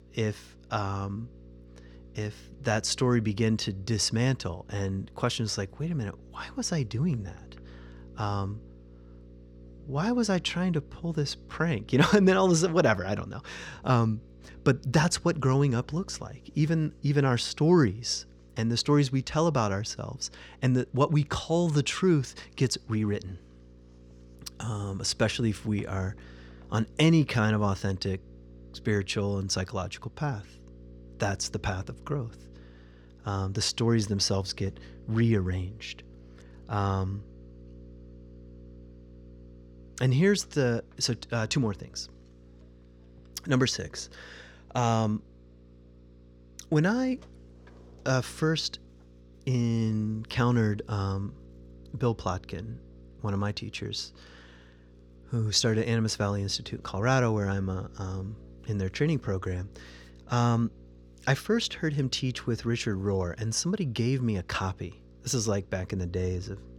if um, if that story began to dismantle and questions like wait a minute why was i doing that um, why was i trying to pull this prank you know and then all this whatever i don't know um, but that's what growing up looks like even even our stories and the stories we tell about ourselves, and the, what we call the truth, gets rewritten. Um, especially if we are on any kind of authentic, spiritual and psychological path. That's the path of growth. Um, the stories themselves get rearranged. Um, and here's the so uh, two more things. Number six, um, when I. Uh, first, encountered um, Bill Plotkin, one of my teachers, who started Animus Valley Institute in Colorado, where I'm a, um, in their training program. Um, I first heard him teach with Richard Rohr, and somebody gave me a copy. This is like back in the days of